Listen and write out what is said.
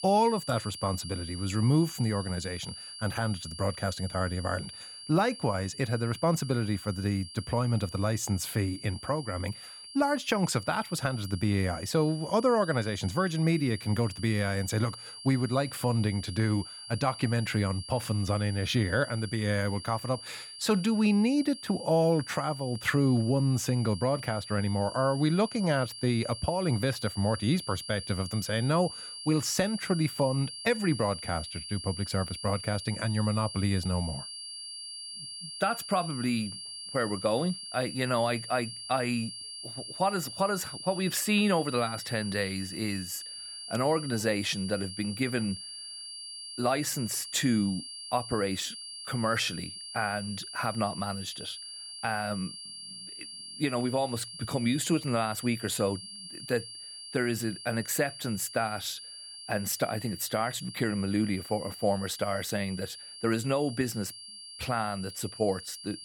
All of that responsibility was removed from the organisation and handed to the Broadcasting Authority of Ireland. Likewise, it had the responsibility for the deployment of the license fee in programming. Large chunks of that was handed to the BAI. So other organizations, Virgin Media can go to the BAI and say, look, we would like funding to do a documentary on puffins on Inishere and the BAI will cough it up. So do we need it to all travel through one single broadcaster anymore? Or are we looking at the appalling vista from RTE's perspective of them saying, no, we'll centrally fund every broadcaster to do public service broadcasting and your monopoly is no more? That's probably where we're going. I, you know, I, whats whats What is what is what we've seen over the last ten days is an organisation that have been given licence to operate commercially and have not managed it. Um, you know, we've almost become used to it in the last week or so. That there is a, an acceptance that, and st- I think it started with Kieran Mululi, a for a former star, saying that there is no business. Plan that supports the,